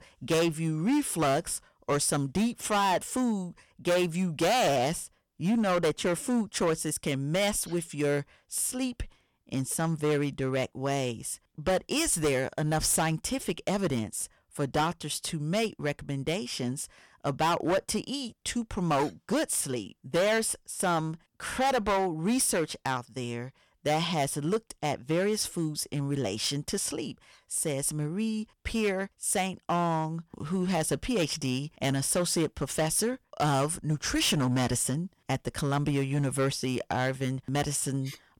gave you reflux or some deep fried food gave you gas, you know that your food choices can mess with your sleep in some very direct ways but is there enough scientific evidence for doctors to make recommendations about what to eat to promote good sleep there's some credible research out there that has looked at various foods in relation to sleep says marie pierre st ong who has a phd and associate professor of nutritional medicine at the columbia university irving medicine